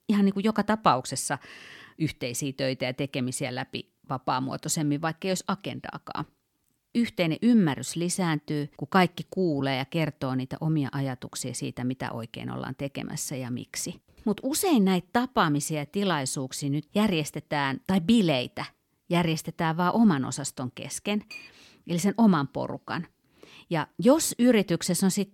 ihan niin kuin joka tapauksessa yhteisiä töitä ja tekemisiä läpi vapaamuotoisemmin, vaikka ei olisi agendaakaan yhteinen ymmärrys lisääntyy, kun kaikki kuulee ja kertoo niitä omia ajatuksia siitä, mitä oikein ollaan tekemässä ja miksi. Mutta usein näitä tapaamisia ja tilaisuuksia nyt järjestetään, tai bileitä järjestetään vaan oman osaston kesken, eli sen oman porukan. Ja, jos yrityksessä on